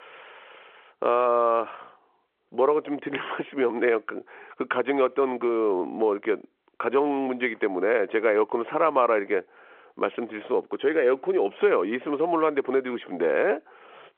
아 뭐라고 좀 드릴 말씀이 없네요. 그가정의 그 어떤 그뭐 이렇게 가정 문제기 때문에 제가 에어컨 을 사라마라 이렇게 말씀드릴 수 없고 저희가 에어컨이 없어요. 있으면 선물로 한대 보내 드리고 싶은데